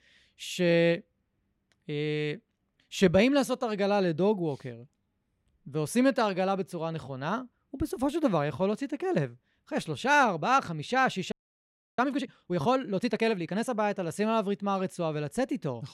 ש... ש... שבאים לעשות הרגלה לדוג ווקר, ועושים את ההרגלה בצורה נכונה, הוא בסופו של דבר יכול להוציא את הכלב. אחרי שלושה, ארבעה, חמישה, שישה מפגשים, הוא יכול להוציא את הכלב, להיכנס הביתה, לשים עליו ריתמה רצועה ולצאת איתו.